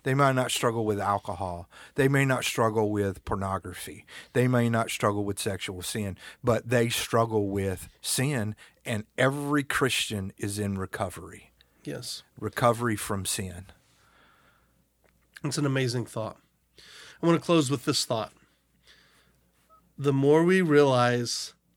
they might not struggle with alcohol, they may not struggle with pornography, they may not struggle with sexual sin, but they struggle with sin, and every Christian is in recovery. Yes, recovery from sin it's an amazing thought. I want to close with this thought: The more we realize